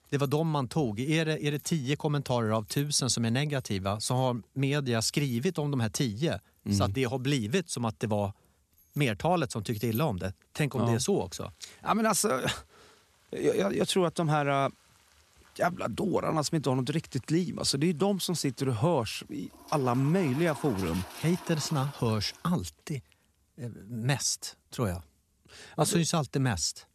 det var de man tog. Är det, är det tio kommentarer av tusen som är negativa så har media skrivit om de här tio. Mm. Så att det har blivit som att det var mertalet som tyckte illa om det. Tänk om ja. det är så också? Ja men alltså. Jag, jag, jag tror att de här. Jävla dårarna som inte har något riktigt liv. Alltså, det är ju de som sitter och hörs i alla möjliga forum. Haterserna hörs alltid mest, tror jag. Syns alltid ja, mest.